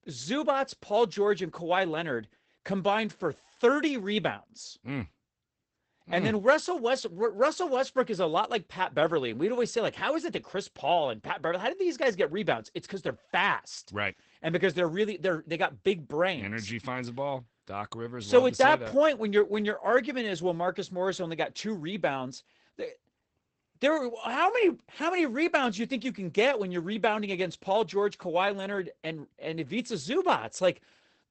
Zubats, Paul George, and Kawhi Leonard combined for thirty rebounds. Mm. And mm. then Russell West Russell Westbrook is a lot like Pat Beverly. And We'd always say like, "How is it that Chris Paul and Pat Beverly? How do these guys get rebounds? It's because they're fast, right? And because they're really they're they got big brains. Energy finds the ball. Doc Rivers. So loved at to that, say that point, when your when your argument is, well, Marcus Morris only got two rebounds, there, there how many how many rebounds do you think you can get when you're rebounding against Paul George, Kawhi Leonard, and and Ivica Zubac? like